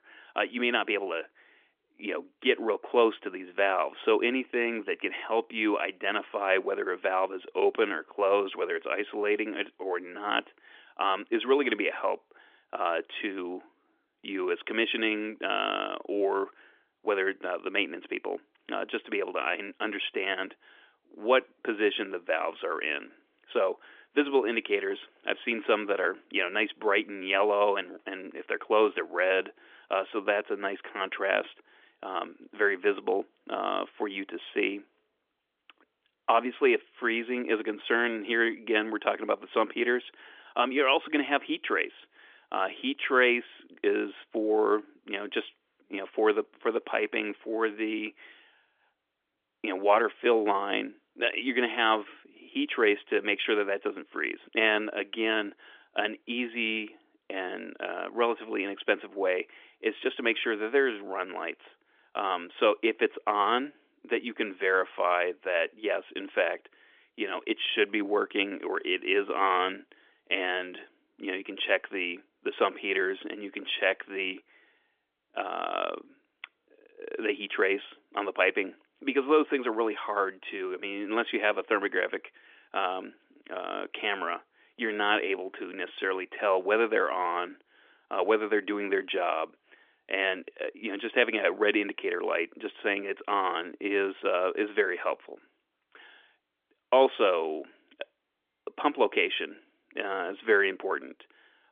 uh, you may not be able to you know get real close to these valves so anything that can help you identify whether a valve is open or closed whether it's isolating or not um, is really going to be a help uh, to you as commissioning uh, or whether uh, the maintenance people uh, just to be able to understand. What position the valves are in, so visible indicators. I've seen some that are you know nice bright and yellow, and, and if they're closed, they're red. Uh, so that's a nice contrast, um, very visible uh, for you to see. Obviously, if freezing is a concern, here again we're talking about the sump heaters. Um, you're also going to have heat trace. Uh, heat trace is for you know just you know for the for the piping for the. You know, water fill line. You're going to have heat trace to make sure that that doesn't freeze. And again, an easy and uh, relatively inexpensive way is just to make sure that there's run lights. Um, so if it's on, that you can verify that yes, in fact, you know it should be working or it is on. And you know you can check the the sump heaters and you can check the uh, the heat trace on the piping. Because those things are really hard to. I mean, unless you have a thermographic um, uh, camera, you're not able to necessarily tell whether they're on, uh, whether they're doing their job, and uh, you know, just having a red indicator light, just saying it's on, is uh, is very helpful. Also, pump location uh, is very important.